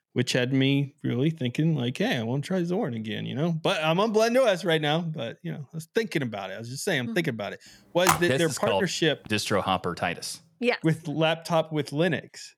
which had me really thinking like, hey, I want to try Zorin again, you know. But I'm on BlendOS right now, but you know, I was thinking about it. I was just saying, Mm I'm thinking about it. Was that their partnership? Distro hopper Titus, yeah, with laptop with Linux,